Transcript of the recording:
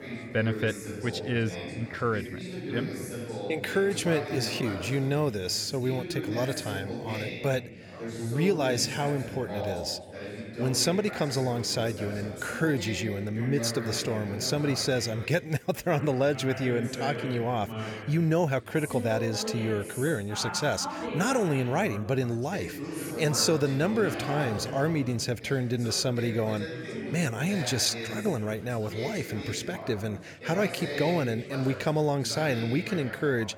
benefit which is encouragement jim encouragement is huge you know this so we won't take a lot of time on it but realize how important it is when somebody comes alongside you and encourages you in the midst of the storm, when somebody says "I'm getting out there on the ledge with you and talking you off," you know how critical that is to your career and your success, not only in writing but in life and so the number of times our meetings have turned into somebody going, "Man, I am just struggling right now with life and perspective, and how do I keep going and and we come alongside, and we can encourage